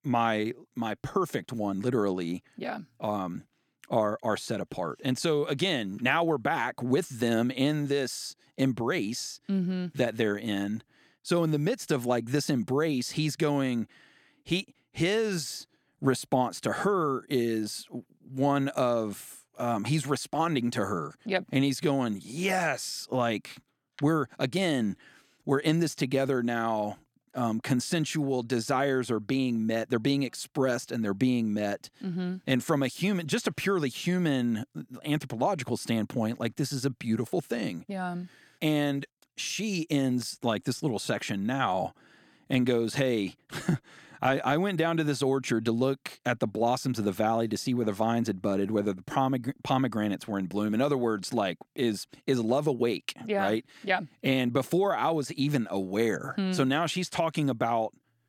my my perfect one literally yeah um. Are, are set apart and so again now we're back with them in this embrace mm-hmm. that they're in so in the midst of like this embrace he's going he his response to her is one of um, he's responding to her yep. and he's going yes like we're again we're in this together now um, consensual desires are being met; they're being expressed, and they're being met. Mm-hmm. And from a human, just a purely human anthropological standpoint, like this is a beautiful thing. Yeah. And she ends like this little section now. And goes, hey, I, I went down to this orchard to look at the blossoms of the valley to see where the vines had budded, whether the pomegran- pomegranates were in bloom. In other words, like, is is love awake? Yeah. Right. Yeah. And before I was even aware. Hmm. So now she's talking about